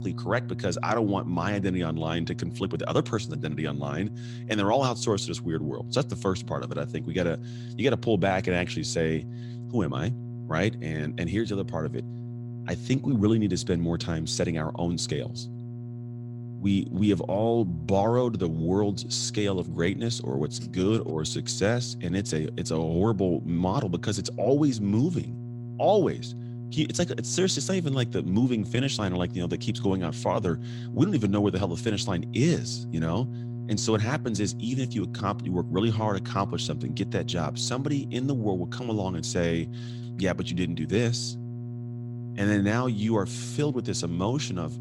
correct because i don't want my identity online to conflict with the other person's identity online and they're all outsourced to this weird world so that's the first part of it i think we gotta you gotta pull back and actually say who am i right and and here's the other part of it i think we really need to spend more time setting our own scales we we have all borrowed the world's scale of greatness or what's good or success and it's a it's a horrible model because it's always moving always it's like it's it's not even like the moving finish line or like you know that keeps going out farther we don't even know where the hell the finish line is you know and so what happens is even if you accomplish you work really hard to accomplish something get that job somebody in the world will come along and say yeah, but you didn't do this. And then now you are filled with this emotion of,